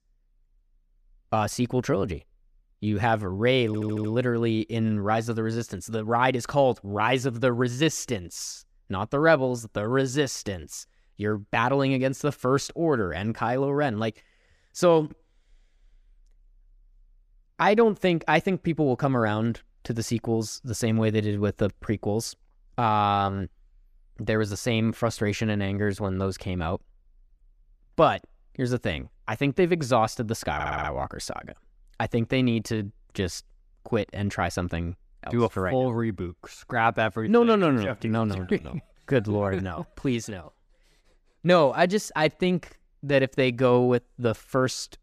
a sequel trilogy. You have Ray literally in Rise of the Resistance. The ride is called Rise of the Resistance, not the Rebels. The Resistance. You're battling against the First Order and Kylo Ren. Like so. I don't think, I think people will come around to the sequels the same way they did with the prequels. Um, there was the same frustration and angers when those came out. But here's the thing I think they've exhausted the Skywalker saga. I think they need to just quit and try something else Do a for full right reboot. Scrap everything. No, no, no, no, no. No, no, no. no. Good lord. No, please, no. No, I just, I think that if they go with the first.